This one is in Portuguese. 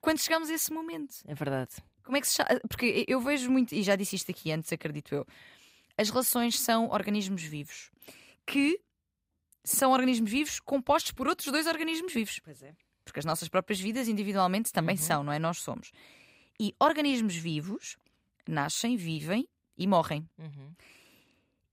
Quando chegamos a esse momento? É verdade. Como é que se porque eu vejo muito e já disse isto aqui antes acredito eu. As relações são organismos vivos que são organismos vivos compostos por outros dois organismos vivos. Pois é. Porque as nossas próprias vidas individualmente também uhum. são, não é? Nós somos e organismos vivos nascem, vivem e morrem.